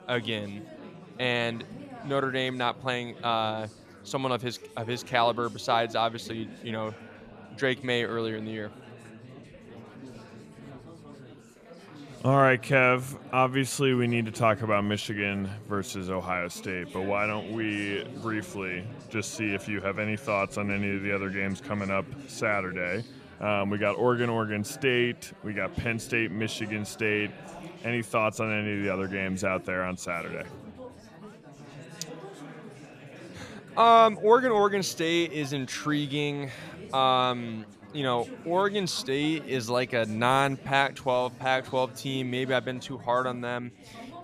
again. And, Notre Dame not playing uh, someone of his of his caliber besides obviously you know Drake May earlier in the year. All right, Kev. Obviously, we need to talk about Michigan versus Ohio State, but why don't we briefly just see if you have any thoughts on any of the other games coming up Saturday? Um, we got Oregon, Oregon State, we got Penn State, Michigan State. Any thoughts on any of the other games out there on Saturday? Um, Oregon, Oregon State is intriguing. Um, you know, Oregon State is like a non-Pac 12, Pac-12 team. Maybe I've been too hard on them.